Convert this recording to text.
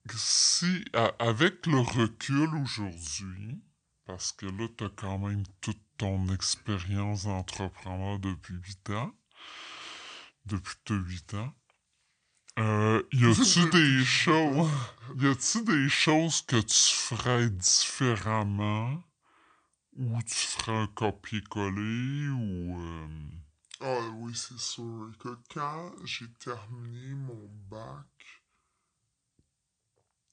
si, à, avec le recul aujourd'hui, parce que là, tu as quand même toute ton expérience d'entrepreneur depuis huit ans, depuis que huit ans, euh, y des choses Y a t des choses que tu ferais différemment ou tu ferais un copier-coller? Ou, euh... Ah oui, c'est sûr. Que quand j'ai terminé mon bac,